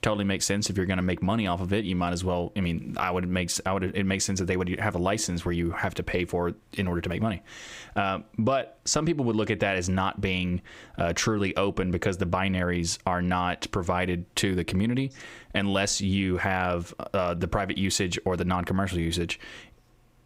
makes sense if you're going to make money off of it, you might as well. I mean, I would make. I would, it makes sense that they would have a license where you have to pay for it in order to make money. Uh, but some people would look at that as not being uh, truly open because the binaries are not provided to the community unless you have uh, the private usage or the non-commercial usage.